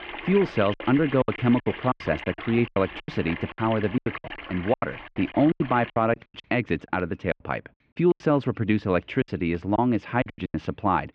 Fuel cells undergo a chemical process that creates electricity to power the vehicle, and water—the only byproduct—which exits out of the tailpipe. Fuel cells will produce electricity as long as hydrogen is supplied.